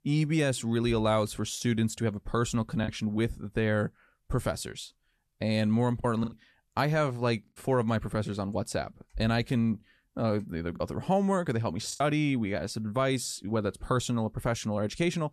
e b s really allows for students to have a personal connection with their professors and more importantly, I have like four of my professors on whatsapp and I can uh, they have go through homework or they help me study we got some advice whether it's personal or professional or educational